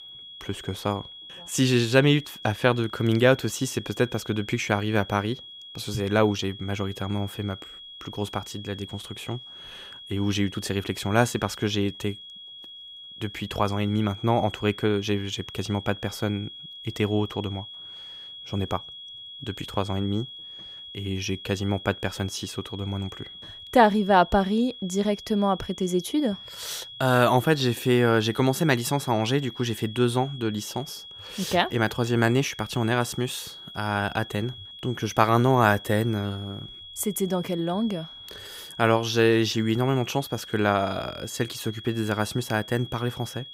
plus que ça. Si j'ai jamais eu à faire de coming out aussi, c'est peut-être parce que depuis que je suis arrivé à Paris, parce que c'est là où j'ai majoritairement fait ma plus, plus grosse partie de la déconstruction et où j'ai eu toutes ces réflexions là, c'est parce que j'ai été depuis trois ans et demi maintenant entouré que j'ai, j'ai quasiment pas de personnes hétéro autour de moi. J'en ai pas depuis trois ans et demi et j'ai quasiment pas de personnes cis autour de moi non plus. T'es arrivé à Paris directement après tes études euh, En fait, j'ai fait euh, j'ai commencé ma licence à Angers. Du coup, j'ai fait deux ans de licence okay. et ma troisième année, je suis parti en Erasmus à Athènes. Donc, je pars un an à Athènes. Euh, c'était dans quelle langue Alors j'ai, j'ai eu énormément de chance parce que la celle qui s'occupait des Erasmus à Athènes parlait français.